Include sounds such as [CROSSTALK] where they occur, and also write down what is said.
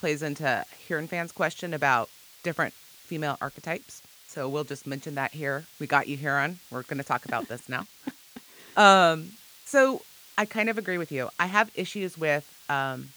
into hearing fans' question about different female archetypes, so we'll just mention that here. we got you here on. we're gonna talk about this now [LAUGHS] um, so I kind of agree with you. I have issues with um,